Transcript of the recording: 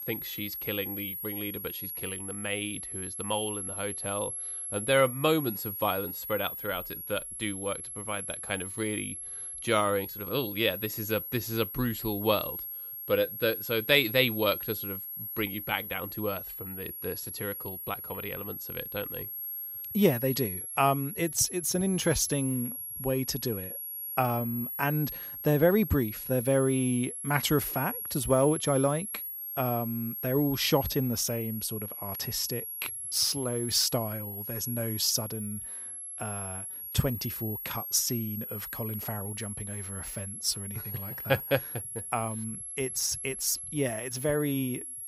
thinks she's killing the ringleader, but she's killing the maid who is the mole in the hotel. And there are moments of violence spread out throughout it that do work to provide that kind of really jarring sort of oh yeah this is a this is a brutal world but at the, so they they work to sort of bring you back down to earth from the the satirical black comedy elements of it don't they yeah they do um it's it's an interesting way to do it um and they're very brief they're very matter-of-fact as well which i like um they're all shot in the same sort of artistic slow style there's no sudden Uh, twenty-four cut scene of Colin Farrell jumping over a fence or anything like that. Um, it's it's yeah, it's very